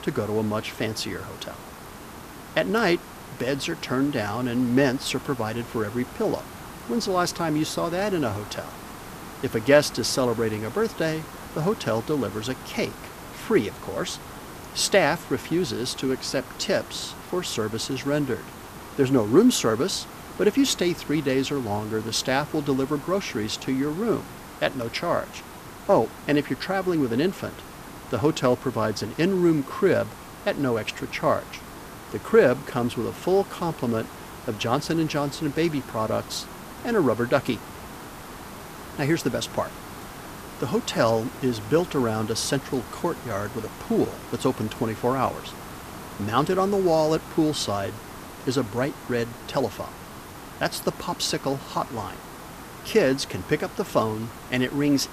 to go to a much fancier hotel. At night, beds are turned down, and mints are provided for every pillow. When's the last time you saw that in a hotel? If a guest is celebrating a birthday, the hotel delivers a cake, free of course. Staff refuses to accept tips for services rendered. There's no room service, but if you stay 3 days or longer, the staff will deliver groceries to your room at no charge. Oh, and if you're traveling with an infant, the hotel provides an in-room crib at no extra charge. The crib comes with a full complement of Johnson & Johnson baby products and a rubber ducky. Now here's the best part. The hotel is built around a central courtyard with a pool that's open 24 hours. Mounted on the wall at poolside is a bright red telephone. That's the popsicle hotline. Kids can pick up the phone and it rings